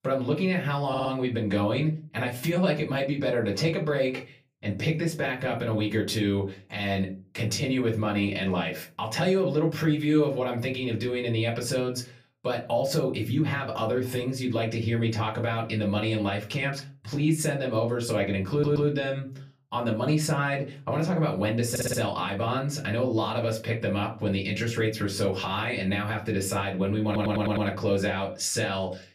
but i'm looking at how long we've been going and i feel like it might be better to take a break and pick this back up in a week or two and continue with money and life i'll tell you a little preview of what i'm thinking of doing in the episodes but also if you have other things you'd like to hear me talk about in the money and life camps please send them over so i can include them on the money side i want to talk about when to sell i bonds i know a lot of us picked them up when the interest rates were so high and now have to decide when we want to close out sell